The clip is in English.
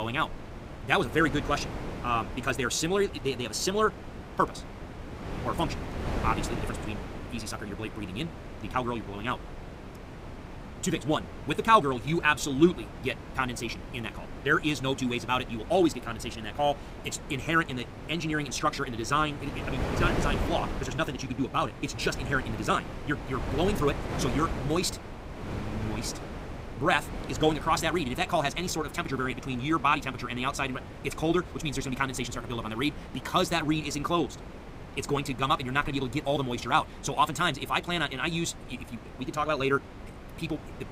out. That was a very good question. Um, because they are similar they, they have a similar purpose or function. Obviously, the difference between easy sucker, you're bla- breathing in, the cowgirl, you're blowing out. Two things. One, with the cowgirl, you absolutely get condensation in that call. There is no two ways about it. You will always get condensation in that call. It's inherent in the engineering and structure and the design. It, it, I mean, it's not a design flaw because there's nothing that you can do about it, it's just inherent in the design. You're, you're blowing through it, so your moist, moist breath is going across that reed. And if that call has any sort of temperature variant between your body temperature and the outside, it's colder, which means there's going to be condensation starting to build up on that reed. Because that reed is enclosed, it's going to gum up and you're not going to be able to get all the moisture out. So oftentimes, if I plan on, and I use, if you, we can talk about it later people